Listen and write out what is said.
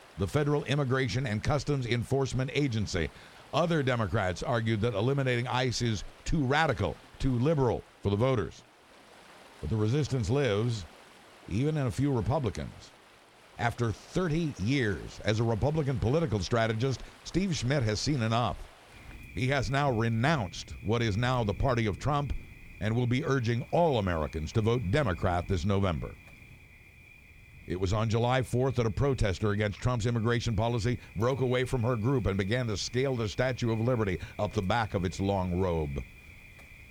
the Federal Immigration and Customs Enforcement Agency. Other Democrats argued that eliminating ICE is too radical, too liberal for the voters. But the resistance lives even in a few Republicans. After 30 years as a Republican political strategist, Steve Schmidt has seen enough. He has now renounced what is now the party of Trump and will be urging all Americans to vote Democrat this November. It was on July 4th that a protester against Trump's immigration policy broke away from her group and began to scale the Statue of Liberty up the back of its long robe.